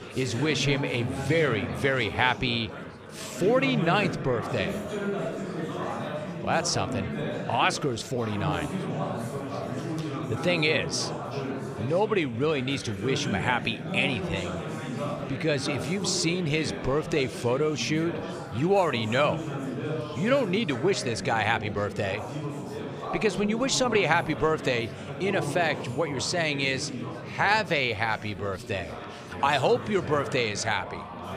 is wish him a very very happy 49th birthday. Well, that's something. Oscar's 49. The thing is, nobody really needs to wish him a happy anything because if you've seen his birthday photo shoot, you already know. You don't need to wish this guy a happy birthday because when you wish somebody a happy birthday, in effect what you're saying is have a happy birthday. I hope your birthday is happy.